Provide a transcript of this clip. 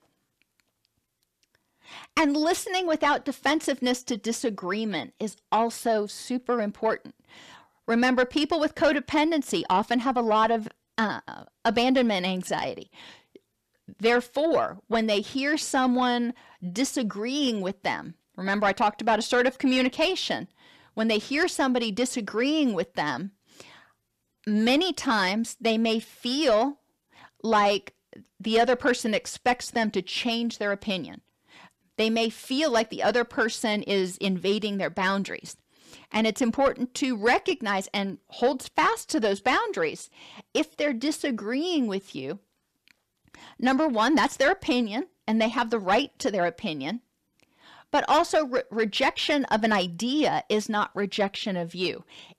And listening without defensiveness to disagreement is also super important. Remember, people with codependency often have a lot of uh, abandonment anxiety. Therefore, when they hear someone disagreeing with them, Remember, I talked about assertive communication. When they hear somebody disagreeing with them, many times they may feel like the other person expects them to change their opinion. They may feel like the other person is invading their boundaries. And it's important to recognize and hold fast to those boundaries. If they're disagreeing with you, number one, that's their opinion, and they have the right to their opinion. But also re- rejection of an idea is not rejection of you.